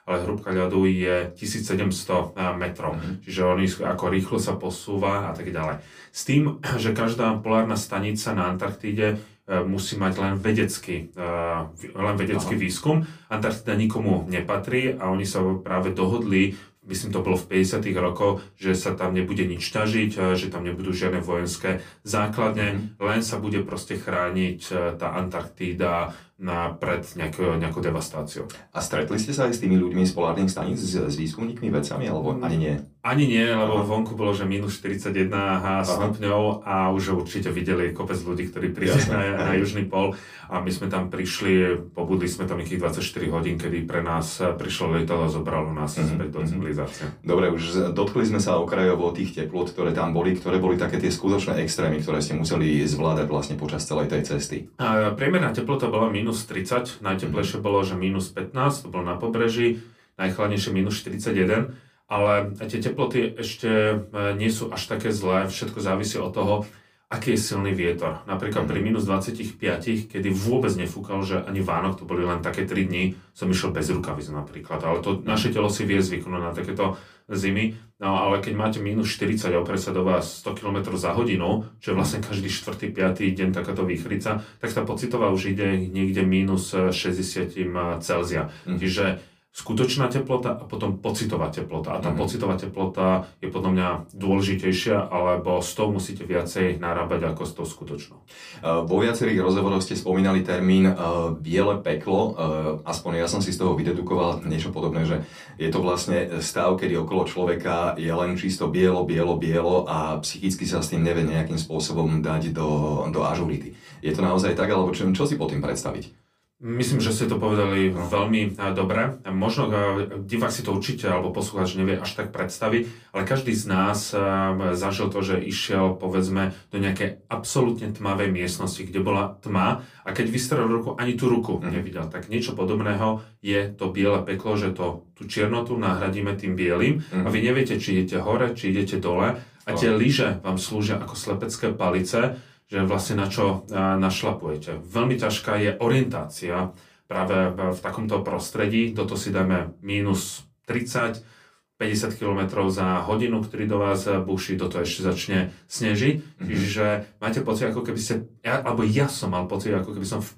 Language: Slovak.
ale hrúbka ľadu je 1700 metrov. Uh-huh. Čiže on rýchlo sa posúva a tak ďalej. S tým, že každá polárna stanica na Antarktide musí mať len vedecký len výskum. Antarktida nikomu nepatrí a oni sa práve dohodli. Myslím to bolo v 50. rokoch, že sa tam nebude nič ťažiť, že tam nebudú žiadne vojenské základne, mm-hmm. len sa bude proste chrániť tá Antarktída na pred nejakou, nejakou devastáciou. A stretli ste sa aj s tými ľuďmi polárnych staníc s z, z výskumníkmi vecami alebo mm, ani. nie? Ani nie, lebo Aha. vonku bolo, že minus 41 stupňov a už určite videli kopec ľudí, ktorí príšli na, na južný pol a my sme tam prišli, pobudli sme tam takých 24 hodín, kedy pre nás prišlo lietadlo a zobralo nás mm-hmm. späť do Dobre, už dotkli sme sa okrajovo tých teplot, ktoré tam boli, ktoré boli také tie skutočné extrémy, ktoré ste museli zvládať vlastne počas celej tej cesty. E, Priemerná teplota bola minus 30, najteplejšie mm-hmm. bolo, že minus 15, to bolo na pobreží, najchladnejšie minus 31, ale tie teploty ešte nie sú až také zlé, všetko závisí od toho, taký je silný vietor. Napríklad uh-huh. pri minus 25, kedy vôbec nefúkal, že ani Vánok to boli len také 3 dní, som išiel bez rukavice napríklad. Ale to uh-huh. naše telo si vie zvyknúť na takéto zimy. No ale keď máte minus 40 a vás 100 km za hodinu, čo je vlastne každý 4. 5. deň takáto výchrica, tak tá pocitová už ide niekde mínus 60 Celzia. Uh-huh. čiže. Skutočná teplota a potom pocitová teplota. A tá mm-hmm. pocitová teplota je podľa mňa dôležitejšia, alebo s tou musíte viacej narábať ako s tou skutočnou. Uh, vo viacerých rozhovoroch ste spomínali termín uh, biele peklo. Uh, aspoň ja som si z toho vydedukoval niečo podobné, že je to vlastne stav, kedy okolo človeka je len čisto bielo, bielo, bielo a psychicky sa s tým nevie nejakým spôsobom dať do, do ažurity. Je to naozaj tak, alebo čo, čo si po tým predstaviť? Myslím, že ste to povedali no. veľmi dobre. Možno divák si to určite, alebo poslucháč, nevie až tak predstaviť, ale každý z nás zažil to, že išiel, povedzme, do nejakej absolútne tmavej miestnosti, kde bola tma a keď vystrel ruku, ani tú ruku uh-huh. nevidel. Tak niečo podobného je to biele peklo, že to tú čiernotu, nahradíme tým bielým uh-huh. a vy neviete, či idete hore, či idete dole a tie oh. lyže vám slúžia ako slepecké palice, že vlastne na čo uh, našlapujete. Veľmi ťažká je orientácia práve v takomto prostredí, do si dáme minus 30, 50 kilometrov za hodinu, ktorý do vás buší, do toho ešte začne snežiť, uh-huh. čiže máte pocit, ako keby ste, ja, alebo ja som mal pocit, ako keby som